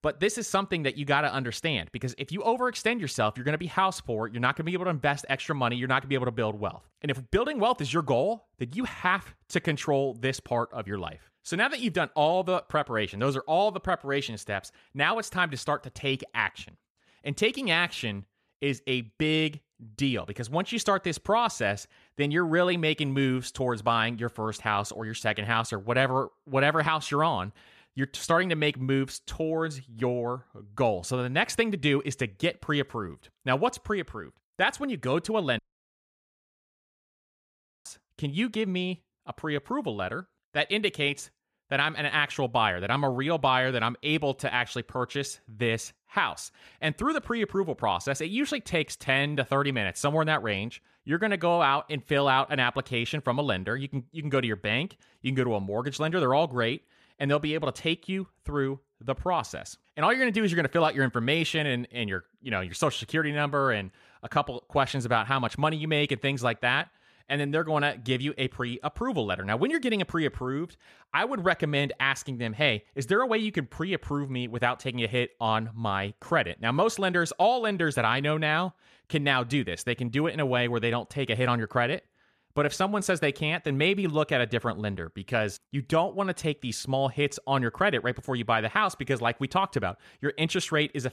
but this is something that you got to understand because if you overextend yourself you're going to be house poor you're not going to be able to invest extra money you're not going to be able to build wealth and if building wealth is your goal then you have to control this part of your life so now that you've done all the preparation those are all the preparation steps now it's time to start to take action and taking action is a big deal because once you start this process then you're really making moves towards buying your first house or your second house or whatever whatever house you're on you're starting to make moves towards your goal so the next thing to do is to get pre-approved now what's pre-approved that's when you go to a lender house can you give me a pre-approval letter that indicates that I'm an actual buyer, that I'm a real buyer, that I'm able to actually purchase this house. And through the pre approval process, it usually takes 10 to 30 minutes, somewhere in that range. You're gonna go out and fill out an application from a lender. You can, you can go to your bank, you can go to a mortgage lender, they're all great, and they'll be able to take you through the process. And all you're gonna do is you're gonna fill out your information and, and your, you know, your social security number and a couple questions about how much money you make and things like that and then they're going to give you a pre-approval letter. Now, when you're getting a pre-approved, I would recommend asking them, "Hey, is there a way you can pre-approve me without taking a hit on my credit?" Now, most lenders, all lenders that I know now, can now do this. They can do it in a way where they don't take a hit on your credit. But if someone says they can't, then maybe look at a different lender because you don't want to take these small hits on your credit right before you buy the house because like we talked about, your interest rate is